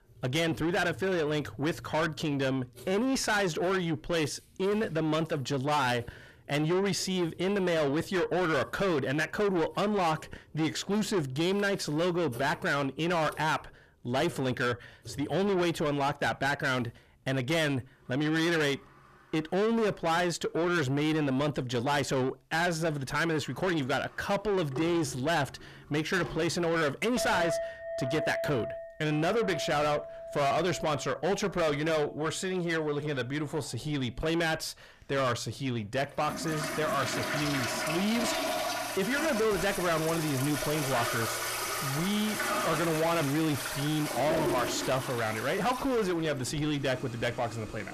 again, through that affiliate link with Card Kingdom. Any sized order you place in the month of July, and you'll receive in the mail with your order a code, and that code will unlock the exclusive Game Nights logo background in our app, LifeLinker. It's the only way to unlock that background. And again, let me reiterate it only applies to orders made in the month of july so as of the time of this recording you've got a couple of days left make sure to place an order of any size to get that code and another big shout out for our other sponsor ultra pro you know we're sitting here we're looking at the beautiful saheli playmats there are saheli deck boxes there are saheli sleeves if you're going to build a deck around one of these new planeswalkers we are gonna to wanna to really theme all of our stuff around it, right? How cool is it when you have the sealed deck with the deck box and the